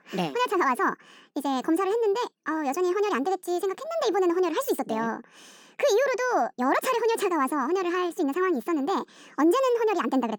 네. 헌혈차가 와서 이제 검사를 했는데 어, 여전히 헌혈이 안 되겠지 생각했는데 이번에는 헌혈을 할수 있었대요. 그 이후로도 여러 차례 헌혈차가 와서 헌혈을 할수 있는 상황이 있었는데 언제는 헌혈이 안 된다